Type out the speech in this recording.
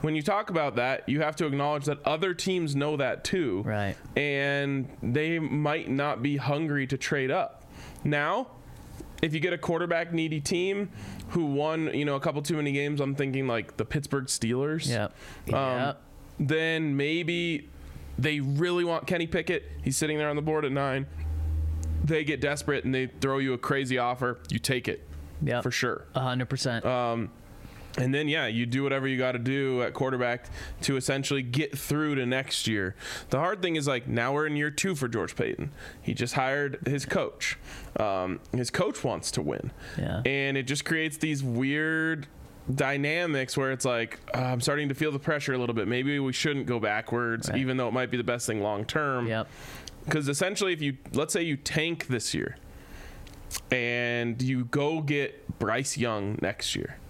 When you talk about that, you have to acknowledge that other teams know that too. Right. And they might not be hungry to trade up. Now, if you get a quarterback needy team who won, you know, a couple too many games, I'm thinking like the Pittsburgh Steelers. Yeah. Yeah. Um, then maybe they really want Kenny Pickett. He's sitting there on the board at nine. They get desperate and they throw you a crazy offer. You take it, yeah, for sure, hundred um, percent. And then yeah, you do whatever you got to do at quarterback to essentially get through to next year. The hard thing is like now we're in year two for George Payton. He just hired his yeah. coach. Um, his coach wants to win, yeah. And it just creates these weird dynamics where it's like uh, I'm starting to feel the pressure a little bit. Maybe we shouldn't go backwards, right. even though it might be the best thing long term. Yep. Because essentially, if you let's say you tank this year, and you go get Bryce Young next year,